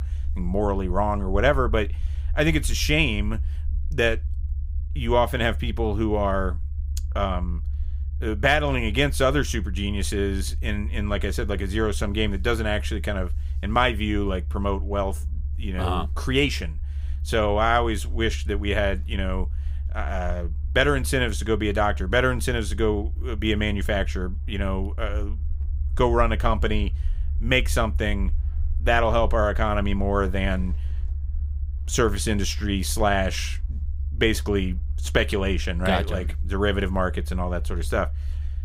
morally wrong or whatever, but I think it's a shame that you often have people who are um, uh, battling against other super geniuses in in like i said like a zero sum game that doesn't actually kind of in my view like promote wealth you know uh-huh. creation so I always wish that we had you know uh better incentives to go be a doctor better incentives to go be a manufacturer you know uh, go run a company make something that'll help our economy more than service industry slash basically speculation right gotcha. like derivative markets and all that sort of stuff